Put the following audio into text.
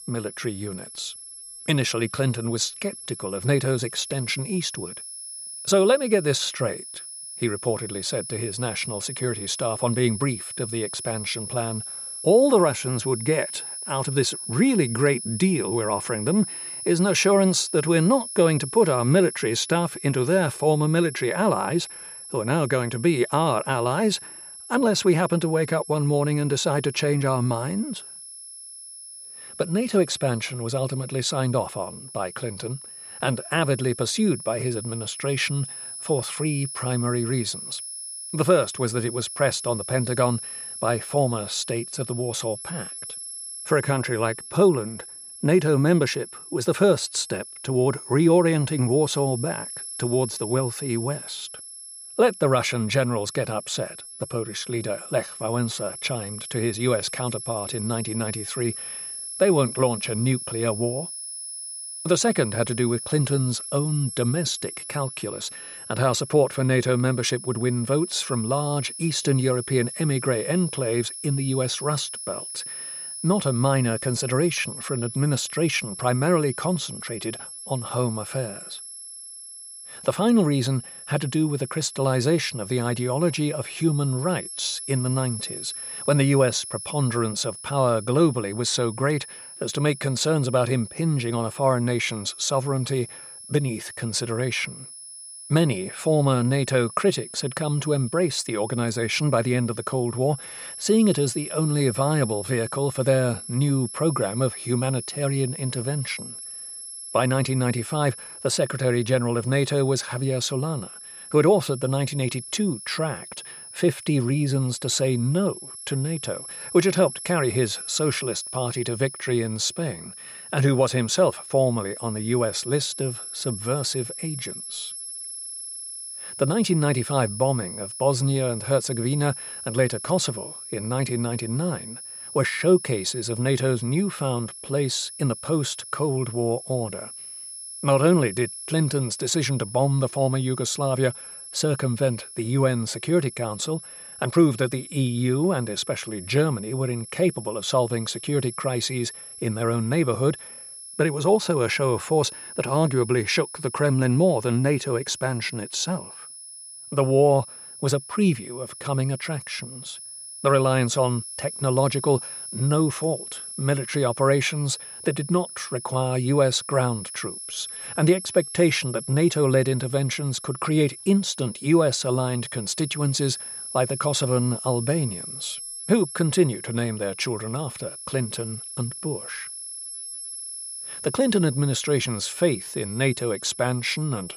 military units. Initially, Clinton was sceptical of NATO's extension eastward. So let me get this straight, he reportedly said to his national security staff on being briefed of the expansion plan. All the Russians would get out of this really great deal we're offering them is an assurance that we're not going to put our military stuff into their former military allies, who are now going to be our allies, unless we happen to wake up one morning and decide to change our minds? But NATO expansion was ultimately signed off on by Clinton and avidly pursued by his administration for three primary reasons. The first was that it was pressed on the Pentagon by former states of the Warsaw Pact. For a country like Poland, NATO membership was the first step toward reorienting Warsaw back towards the wealthy West. Let the Russian generals get upset, the Polish leader Lech Wałęsa chimed to his US counterpart in 1993. They won't launch a nuclear war. The second had to do with Clinton's own domestic calculus and how support for NATO membership would win votes from large Eastern European emigre enclaves in the US Rust Belt, not a minor consideration for an administration primarily concentrated on home affairs. The final reason had to do with the crystallization of the ideology of human rights in the 90s, when the US preponderance of power globally was so great as to make concerns about impinging on a foreign nation's sovereignty beneath consideration. Many former NATO critics had come to embrace the organization by the end of the Cold War, seeing it as the only viable vehicle for their new program of humanitarian intervention. By 1995, the Secretary General of NATO was Javier Solana, who had authored the 1982 tract Fifty Reasons to Say No to NATO, which had helped carry his Socialist Party to victory in Spain, and who was himself formally on the US list of subversive agents. The 1995 bombing of Bosnia and Herzegovina and later Kosovo in 1999. Were showcases of NATO's newfound place in the post Cold War order. Not only did Clinton's decision to bomb the former Yugoslavia circumvent the UN Security Council and prove that the EU and especially Germany were incapable of solving security crises in their own neighbourhood, but it was also a show of force that arguably shook the Kremlin more than NATO expansion itself. The war was a preview of coming attractions. The reliance on technological, no fault military operations that did not require US ground troops, and the expectation that NATO led interventions could create instant US aligned constituencies like the Kosovan Albanians, who continue to name their children after Clinton and Bush. The Clinton administration's faith in NATO expansion and